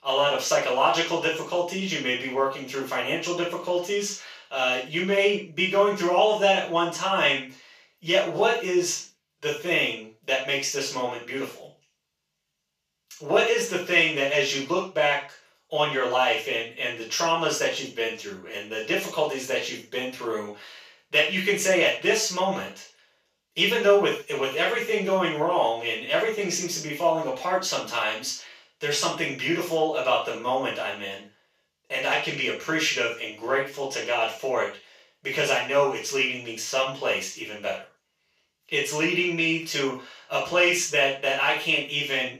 a lot of psychological difficulties. You may be working through financial difficulties. Uh, you may be going through all of that at one time. Yet, what is the thing that makes this moment beautiful? What is the thing that, as you look back, on your life and and the traumas that you've been through and the difficulties that you've been through that you can say at this moment even though with with everything going wrong and everything seems to be falling apart sometimes there's something beautiful about the moment I'm in and I can be appreciative and grateful to God for it because I know it's leading me someplace even better it's leading me to a place that that I can't even